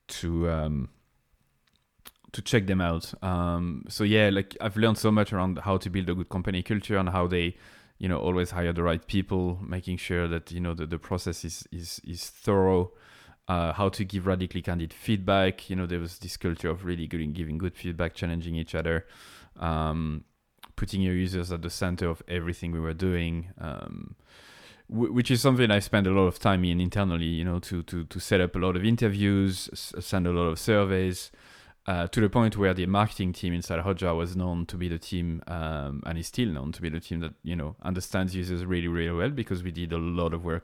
to um, to check them out um, so yeah like i've learned so much around how to build a good company culture and how they you know, always hire the right people, making sure that, you know, that the process is is is thorough, uh, how to give radically candid feedback, you know, there was this culture of really giving good feedback, challenging each other, um, putting your users at the center of everything we were doing, um, w- which is something I spent a lot of time in internally, you know, to, to, to set up a lot of interviews, s- send a lot of surveys. Uh, to the point where the marketing team inside hoja was known to be the team um, and is still known to be the team that you know understands users really really well because we did a lot of